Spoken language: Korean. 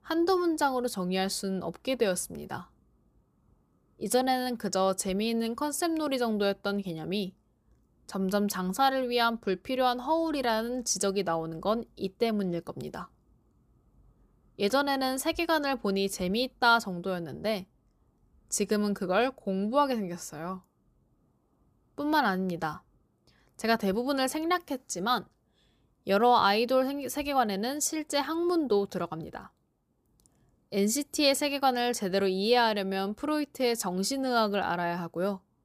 한두 문장으로 정의할 순 없게 되었습니다. 이전에는 그저 재미있는 컨셉 놀이 정도였던 개념이 점점 장사를 위한 불필요한 허울이라는 지적이 나오는 건이 때문일 겁니다. 예전에는 세계관을 보니 재미있다 정도였는데, 지금은 그걸 공부하게 생겼어요. 뿐만 아닙니다. 제가 대부분을 생략했지만, 여러 아이돌 세계관에는 실제 학문도 들어갑니다. NCT의 세계관을 제대로 이해하려면, 프로이트의 정신의학을 알아야 하고요.